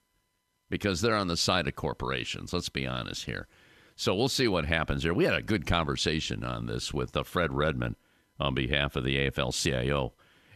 because they're on the side of corporations. Let's be honest here. So we'll see what happens here. We had a good conversation on this with uh, Fred Redmond on behalf of the AFL CIO